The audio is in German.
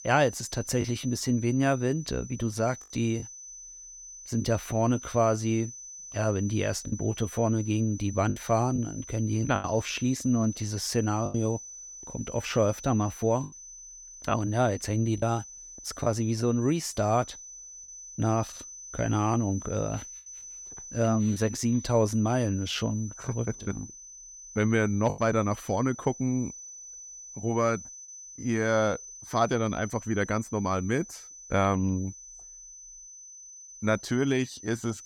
ähm, ja, jetzt ist tatsächlich ein bisschen weniger Wind, wie du sagst, die sind ja vorne quasi, ja, wenn die ersten Boote vorne gegen die Wand fahren, dann können die hinten ja. aufschließen und dieses Szenario kommt offshore öfter mal vor. Ja. Und ja, jetzt hängen die da, das ist quasi wie so ein Restart nach, keine Ahnung, äh, ähm, 6.000, 7.000 Meilen ist schon verrückt. Ja. Wenn wir noch weiter nach vorne gucken, Robert, ihr fahrt ja dann einfach wieder ganz normal mit. Ähm, natürlich ist es